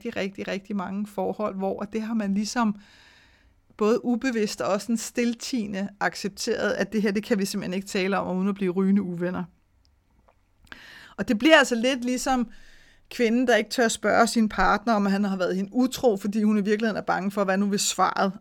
rigtig, rigtig mange forhold, hvor det har man ligesom både ubevidst og også en stiltigende accepteret, at det her, det kan vi simpelthen ikke tale om, uden at blive rygende uvenner, og det bliver altså lidt ligesom kvinden, der ikke tør spørge sin partner, om han har været i en utro, fordi hun i virkeligheden er bange for, hvad nu hvis svaret